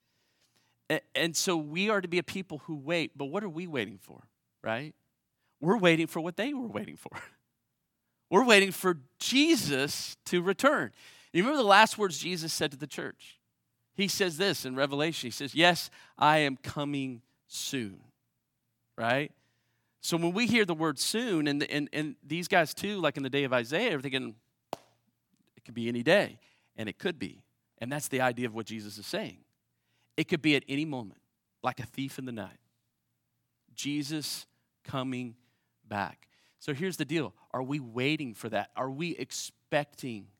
and, and so we are to be a people who wait but what are we waiting for right we're waiting for what they were waiting for we're waiting for jesus to return you remember the last words jesus said to the church he says this in revelation he says yes i am coming soon right so, when we hear the word soon, and, and, and these guys too, like in the day of Isaiah, are thinking, it could be any day. And it could be. And that's the idea of what Jesus is saying. It could be at any moment, like a thief in the night. Jesus coming back. So, here's the deal Are we waiting for that? Are we expecting